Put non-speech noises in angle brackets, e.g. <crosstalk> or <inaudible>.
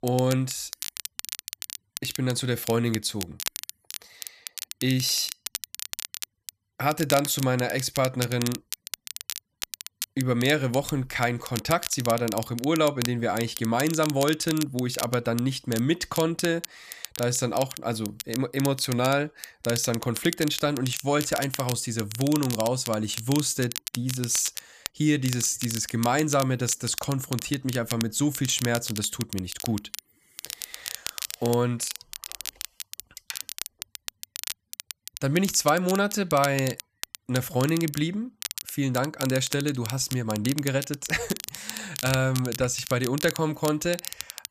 Und ich bin dann zu der Freundin gezogen. Ich hatte dann zu meiner Ex-Partnerin über mehrere Wochen keinen Kontakt. Sie war dann auch im Urlaub, in dem wir eigentlich gemeinsam wollten, wo ich aber dann nicht mehr mit konnte. Da ist dann auch, also emotional, da ist dann ein Konflikt entstanden. Und ich wollte einfach aus dieser Wohnung raus, weil ich wusste, dieses. Hier dieses, dieses Gemeinsame, das, das konfrontiert mich einfach mit so viel Schmerz und das tut mir nicht gut. Und dann bin ich zwei Monate bei einer Freundin geblieben. Vielen Dank an der Stelle, du hast mir mein Leben gerettet, <laughs> ähm, dass ich bei dir unterkommen konnte.